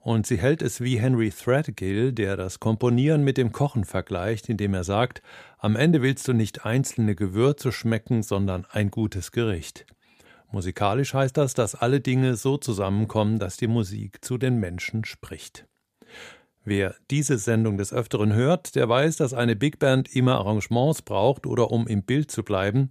Und sie hält es wie Henry Threadgill, der das Komponieren mit dem Kochen vergleicht, indem er sagt, am Ende willst du nicht einzelne Gewürze schmecken, sondern ein gutes Gericht. Musikalisch heißt das, dass alle Dinge so zusammenkommen, dass die Musik zu den Menschen spricht. Wer diese Sendung des Öfteren hört, der weiß, dass eine Big Band immer Arrangements braucht oder um im Bild zu bleiben,